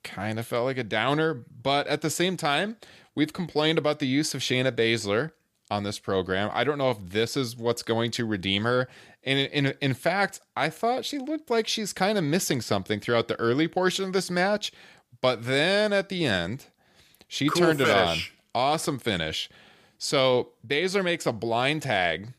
kind of felt like a downer. But at the same time, we've complained about the use of Shayna Baszler on this program. I don't know if this is what's going to redeem her. And in fact, I thought she looked like she's kind of missing something throughout the early portion of this match. But then at the end, she cool turned finish. it on. Awesome finish. So Baszler makes a blind tag,